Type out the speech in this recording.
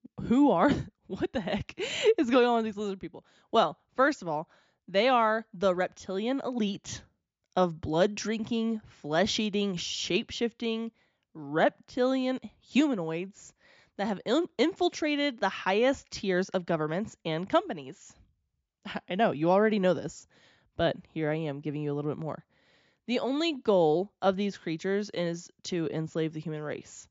Who are what the heck is going on with these lizard people? Well, first of all, they are the reptilian elite. Of blood drinking, flesh eating, shape shifting, reptilian humanoids that have Im- infiltrated the highest tiers of governments and companies. I know you already know this, but here I am giving you a little bit more. The only goal of these creatures is to enslave the human race.